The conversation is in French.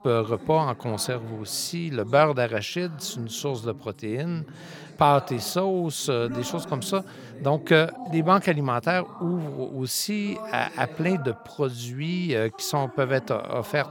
repas en conserve aussi, le beurre d'arachide, c'est une source de protéines, pâtes et sauces, des choses comme ça. Donc les banques alimentaires ouvrent aussi à plein de produits qui sont, peuvent être